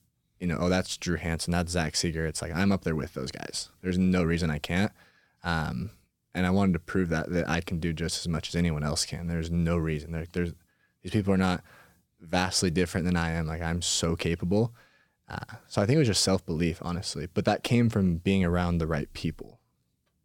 you know, oh that's Drew Hansen, that's Zach Seeger. It's like I'm up there with those guys. There's no reason I can't. Um, and I wanted to prove that that I can do just as much as anyone else can. There's no reason there, there's these people are not vastly different than I am. Like I'm so capable. Uh, so I think it was just self belief, honestly. But that came from being around the right people,